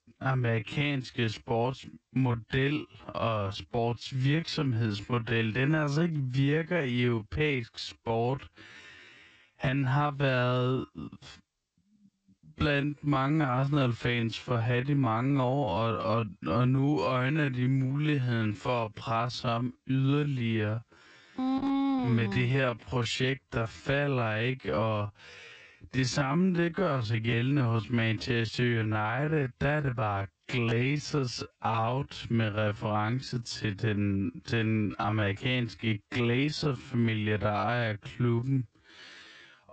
amerikanske sportsmodel og sportsvirksomhedsmodel, den altså ikke virker i europæisk sport. Han har været Blandt mange Arsenal-fans for Hat i mange år, og, og, og nu øjner de muligheden for at presse om yderligere mm. med det her projekt, der falder ikke. Og det samme det gør sig gældende hos Manchester United. Der er det bare Glazers Out med reference til den, den amerikanske Glazer-familie, der ejer klubben.